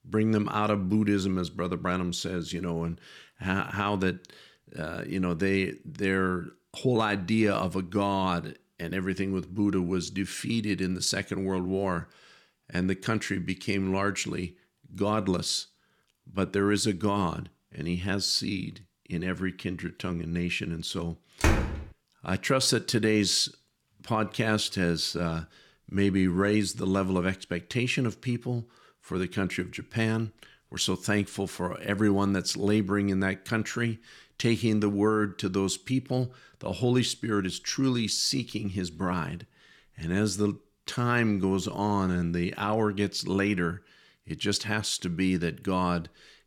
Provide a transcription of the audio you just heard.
bring them out of buddhism as brother branham says you know and how that uh, you know, they their whole idea of a God and everything with Buddha was defeated in the second World War, and the country became largely godless. But there is a God, and he has seed in every kindred tongue and nation. And so I trust that today's podcast has uh, maybe raised the level of expectation of people for the country of Japan. We're so thankful for everyone that's laboring in that country, taking the word to those people. The Holy Spirit is truly seeking his bride. And as the time goes on and the hour gets later, it just has to be that God